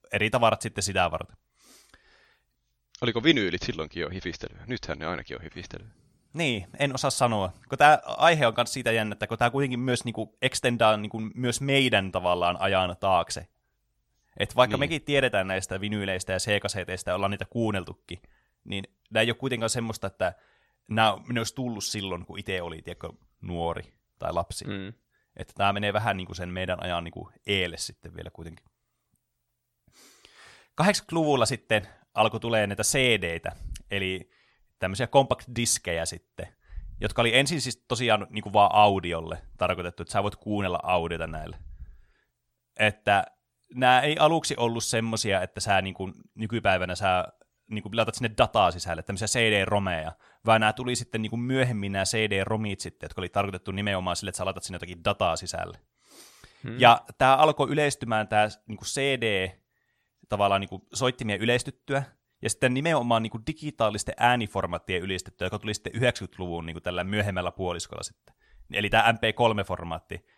eri tavarat sitten sitä varten. Oliko vinyylit silloinkin jo hifistely, Nythän ne ainakin on hifistely. Niin, en osaa sanoa, tämä aihe on myös siitä jännettä, kun tämä kuitenkin myös niinku extendaa niinku myös meidän tavallaan ajan taakse. Et vaikka niin. mekin tiedetään näistä vinyyleistä ja C-kaseteista ja ollaan niitä kuunneltukin, niin tämä ei ole kuitenkaan semmoista, että nämä olisi tullut silloin, kun itse oli tiedä, nuori tai lapsi. Mm. Tämä menee vähän niinku sen meidän ajan niinku eelle sitten vielä kuitenkin. 80-luvulla sitten alkoi tulemaan näitä cd tä eli Tämmöisiä compact-diskejä sitten, jotka oli ensin siis tosiaan niin kuin vaan Audiolle tarkoitettu, että sä voit kuunnella näillä. Että Nämä ei aluksi ollut semmoisia, että sä niin kuin nykypäivänä sä niin laitat sinne dataa sisälle, tämmöisiä CD-romeja, vaan nämä tuli sitten niin kuin myöhemmin, nämä cd romit sitten, jotka oli tarkoitettu nimenomaan sille, että sä laitat sinne jotakin dataa sisälle. Hmm. Ja tämä alkoi yleistymään, tämä niin CD tavallaan niin soittimia yleistyttyä. Ja sitten nimenomaan niin digitaalisten ääniformaattien ylistettyä, joka tuli sitten 90-luvun niin tällä myöhemmällä puoliskolla sitten. Eli tämä MP3-formaatti,